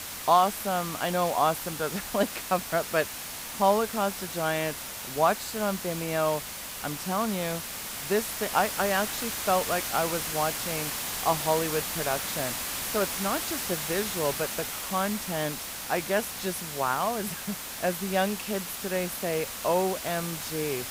Awesome. I know awesome doesn't really cover up, but Holocaust of Giants, watched it on Vimeo. I'm telling you, this thing, I I actually felt like I was watching a Hollywood production. So it's not just the visual but the content. I guess just wow is, as the young kids today say OMG.